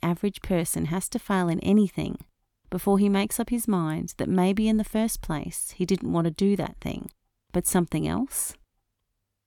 average person has to fail in anything before he makes up his mind that maybe in the first place he didn't want to do that thing, but something else?